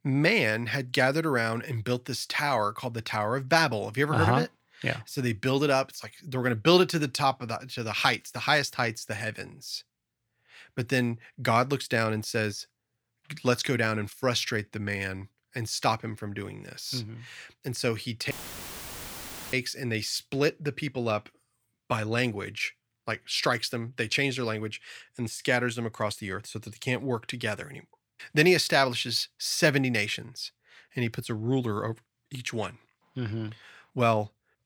man had gathered around and built this tower called the Tower of Babel. Have you ever heard uh-huh. of it? Yeah. So they build it up, it's like they're going to build it to the top of the, to the heights, the highest heights, the heavens. But then God looks down and says, "Let's go down and frustrate the man and stop him from doing this." Mm-hmm. And so he takes and they split the people up by language like strikes them they change their language and scatters them across the earth so that they can't work together anymore then he establishes 70 nations and he puts a ruler over each one mm-hmm. well